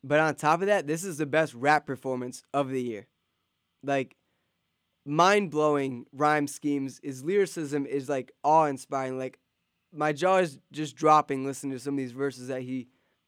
but on top of that this is the best rap performance of the year like mind-blowing rhyme schemes is lyricism is like awe-inspiring like my jaw is just dropping listening to some of these verses that he